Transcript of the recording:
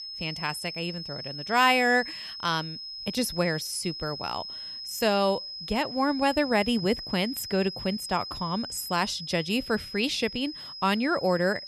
Fantastic. I even throw it in the dryer. Um, it just wears super well. So get warm weather ready with quince. Go to quince.com slash judgy for free shipping on your order